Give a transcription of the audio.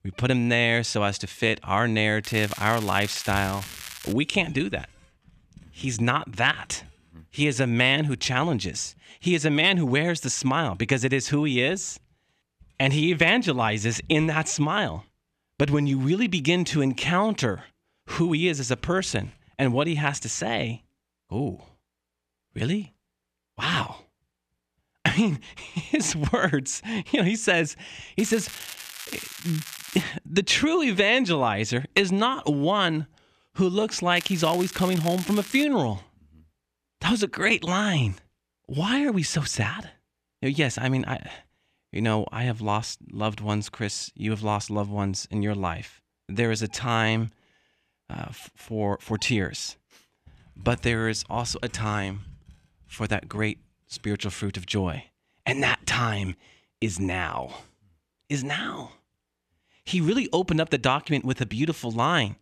we put him there so as to fit our narrative, our lifestyle. We can't do that. He's not that. He is a man who challenges. He is a man who wears the smile because it is who he is and he evangelizes in that smile. But when you really begin to encounter who he is as a person and what he has to say, oh, really? Wow. His words, you know, he says, he says, the true evangelizer is not one who looks like he's always coming home from a funeral. That was a great line. Why are we so sad? Yes, I mean, I, you know, I have lost loved ones, Chris. You have lost loved ones in your life. There is a time uh, for for tears, but there is also a time for that great. Spiritual fruit of joy. And that time is now. Is now. He really opened up the document with a beautiful line.